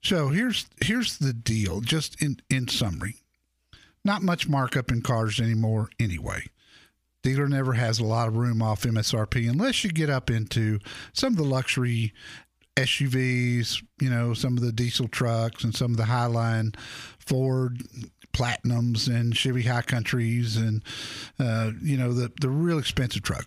So here's here's the deal. Just in, in summary, not much markup in cars anymore. Anyway, dealer never has a lot of room off MSRP unless you get up into some of the luxury SUVs. You know, some of the diesel trucks and some of the Highline, Ford, Platinums and Chevy High Countries and uh, you know the the real expensive